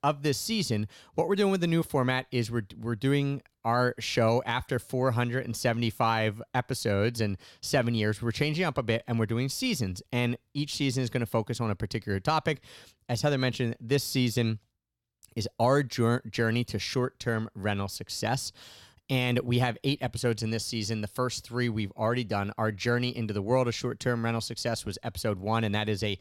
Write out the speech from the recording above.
of this season, what we're doing with the new format is we're, we're doing our show after 475 episodes and seven years, we're changing up a bit and we're doing seasons. And each season is going to focus on a particular topic. As Heather mentioned, this season is our journey to short-term rental success and we have eight episodes in this season the first three we've already done our journey into the world of short-term rental success was episode one and that is a